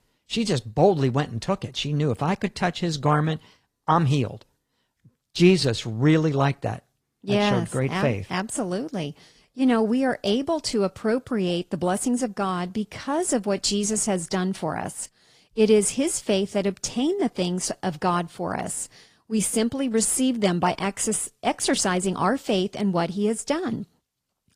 she just boldly went and took it she knew if i could touch his garment I'm healed. Jesus really liked that. that yes, showed great ab- faith. Absolutely. You know, we are able to appropriate the blessings of God because of what Jesus has done for us. It is His faith that obtained the things of God for us. We simply receive them by ex- exercising our faith in what He has done.